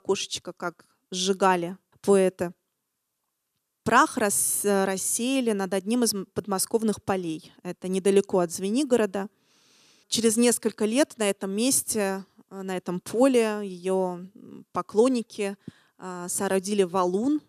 как сжигали поэта. Прах рассеяли над одним из подмосковных полей. Это недалеко от Звенигорода. Через несколько лет на этом месте, на этом поле, ее поклонники соорудили валун,